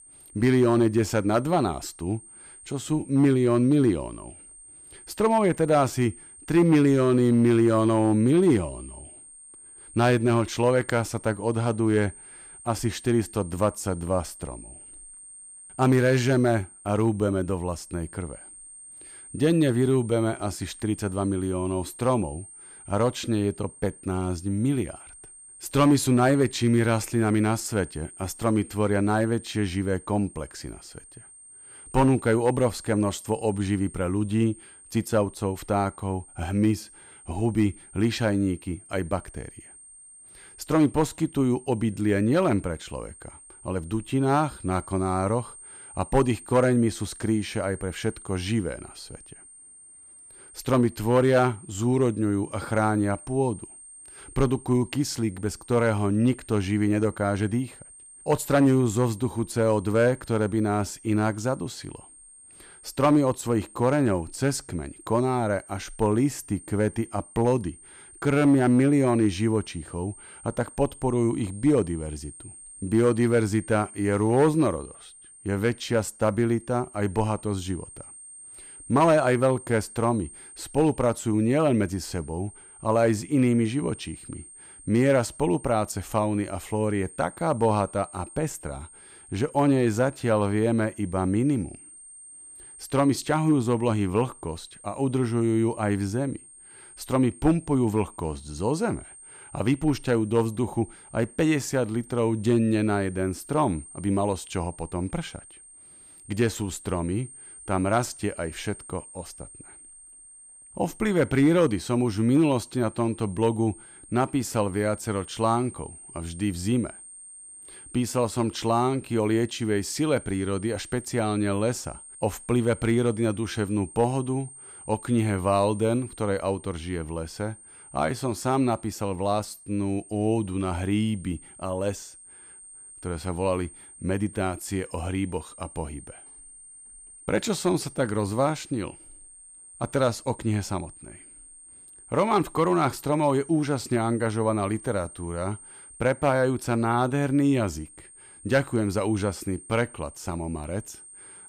bilión je 10 na 12, čo sú milión miliónov. Stromov je teda asi 3 milióny miliónov miliónov. Na jedného človeka sa tak odhaduje asi 422 stromov. A my režeme a rúbeme do vlastnej krve. Denne vyrúbeme asi 42 miliónov stromov a ročne je to 15 miliárd. Stromy sú najväčšími rastlinami na svete a stromy tvoria najväčšie živé komplexy na svete. Ponúkajú obrovské množstvo obživy pre ľudí, cicavcov, vtákov, hmyz, huby, lišajníky aj baktérie. Stromy poskytujú obydlie nielen pre človeka, ale v dutinách, na konároch, a pod ich koreňmi sú skrýše aj pre všetko živé na svete. Stromy tvoria, zúrodňujú a chránia pôdu. Produkujú kyslík, bez ktorého nikto živý nedokáže dýchať. Odstraňujú zo vzduchu CO2, ktoré by nás inak zadusilo. Stromy od svojich koreňov, cez kmeň, konáre až po listy, kvety a plody krmia milióny živočíchov a tak podporujú ich biodiverzitu. Biodiverzita je rôznorodosť je väčšia stabilita aj bohatosť života. Malé aj veľké stromy spolupracujú nielen medzi sebou, ale aj s inými živočíchmi. Miera spolupráce fauny a flóry je taká bohatá a pestrá, že o nej zatiaľ vieme iba minimum. Stromy stiahujú z oblohy vlhkosť a udržujú ju aj v zemi. Stromy pumpujú vlhkosť zo zeme a vypúšťajú do vzduchu aj 50 litrov denne na jeden strom, aby malo z čoho potom pršať. Kde sú stromy, tam rastie aj všetko ostatné. O vplyve prírody som už v minulosti na tomto blogu napísal viacero článkov, a vždy v zime. Písal som články o liečivej sile prírody a špeciálne lesa o vplyve prírody na duševnú pohodu, o knihe Walden, ktorej autor žije v lese, a aj som sám napísal vlastnú ódu na hríby a les, ktoré sa volali Meditácie o hríboch a pohybe. Prečo som sa tak rozvášnil? A teraz o knihe samotnej. Román v korunách stromov je úžasne angažovaná literatúra, prepájajúca nádherný jazyk. Ďakujem za úžasný preklad, samomarec.